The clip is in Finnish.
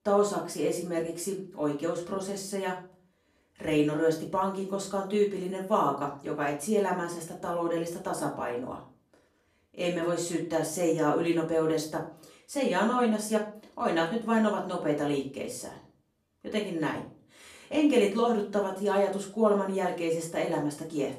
osaksi esimerkiksi oikeusprosesseja. Reino ryösti pankin, koska on tyypillinen vaaka, joka etsii elämänsästä taloudellista tasapainoa. Emme voi syyttää Seijaa ylinopeudesta. Seija on oinas ja oinaat nyt vain ovat nopeita liikkeissään. Jotenkin näin. Enkelit lohduttavat ja ajatus kuoleman jälkeisestä elämästä